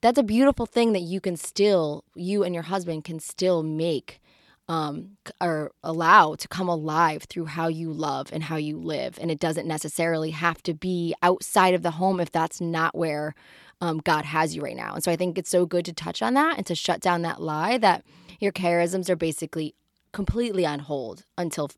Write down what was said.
that's a beautiful thing that you can still. You and your husband can still make um, or allow to come alive through how you love and how you live. And it doesn't necessarily have to be outside of the home if that's not where. Um, God has you right now, and so I think it's so good to touch on that and to shut down that lie that your charisms are basically completely on hold until